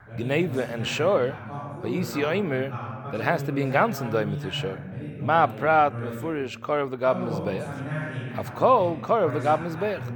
gneve and shor, hayisi oymer. That it has to be in Doy Matashur. Ma Prat Mefurish Kar of the Gab is Beych. Afkoal, Kar of the is